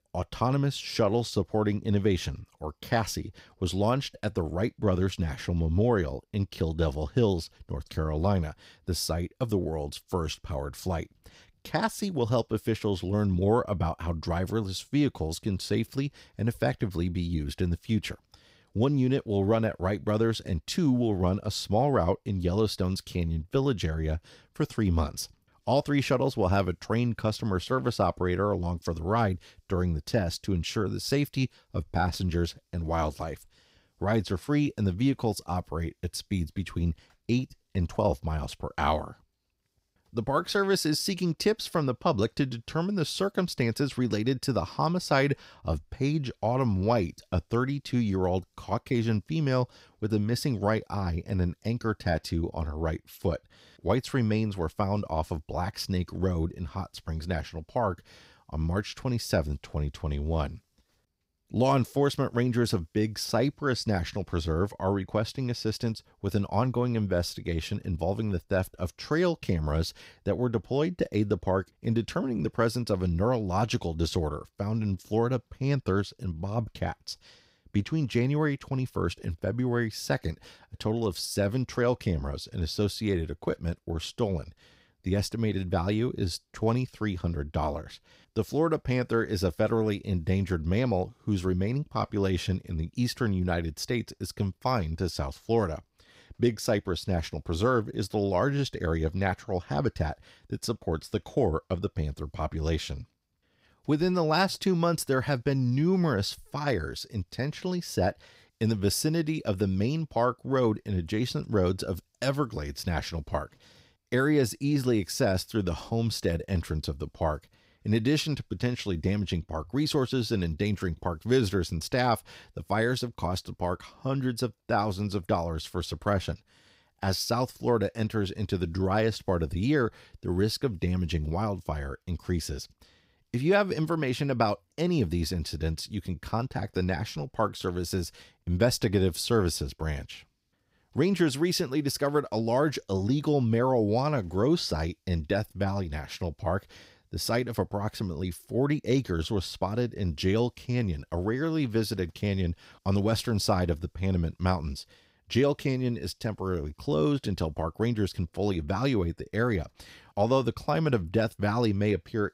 autonomous shuttle supporting innovation or cassie was launched at the wright brothers national memorial in kill devil hills north carolina the site of the world's first powered flight Cassie will help officials learn more about how driverless vehicles can safely and effectively be used in the future. One unit will run at Wright Brothers, and two will run a small route in Yellowstone's Canyon Village area for three months. All three shuttles will have a trained customer service operator along for the ride during the test to ensure the safety of passengers and wildlife. Rides are free, and the vehicles operate at speeds between 8 and 12 miles per hour. The Park Service is seeking tips from the public to determine the circumstances related to the homicide of Paige Autumn White, a 32 year old Caucasian female with a missing right eye and an anchor tattoo on her right foot. White's remains were found off of Black Snake Road in Hot Springs National Park on March 27, 2021. Law enforcement rangers of Big Cypress National Preserve are requesting assistance with an ongoing investigation involving the theft of trail cameras that were deployed to aid the park in determining the presence of a neurological disorder found in Florida panthers and bobcats. Between January 21st and February 2nd, a total of seven trail cameras and associated equipment were stolen. The estimated value is $2,300. The Florida panther is a federally endangered mammal whose remaining population in the eastern United States is confined to South Florida. Big Cypress National Preserve is the largest area of natural habitat that supports the core of the panther population. Within the last two months, there have been numerous fires intentionally set in the vicinity of the main park road and adjacent roads of Everglades National Park areas easily accessed through the Homestead entrance of the park in addition to potentially damaging park resources and endangering park visitors and staff the fires have cost the park hundreds of thousands of dollars for suppression as south florida enters into the driest part of the year the risk of damaging wildfire increases if you have information about any of these incidents you can contact the national park service's investigative services branch Rangers recently discovered a large illegal marijuana grow site in Death Valley National Park. The site of approximately 40 acres was spotted in Jail Canyon, a rarely visited canyon on the western side of the Panamint Mountains. Jail Canyon is temporarily closed until park rangers can fully evaluate the area. Although the climate of Death Valley may appear